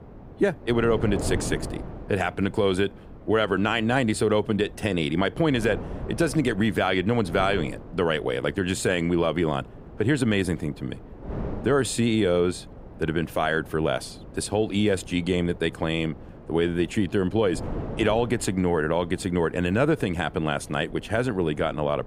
yeah it would have opened at 660 it happened to close it wherever 990 so it opened at 1080 my point is that it doesn't get revalued no one's valuing it the right way like they're just saying we love elon but here's the amazing thing to me there are ceos that have been fired for less this whole esg game that they claim the way that they treat their employees it all gets ignored it all gets ignored and another thing happened last night which hasn't really gotten a lot of